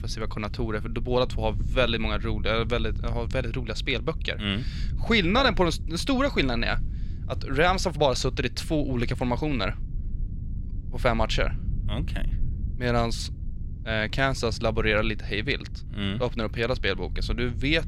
koordinatorer, för båda två har väldigt många roliga, väldigt, har väldigt roliga spelböcker. Mm. Skillnaden ja. på, den, st- den stora skillnaden är Att Rams har bara suttit i två olika formationer På fem matcher okay. Medan eh, Kansas laborerar lite hejvilt. Mm. Öppnar upp hela spelboken, så du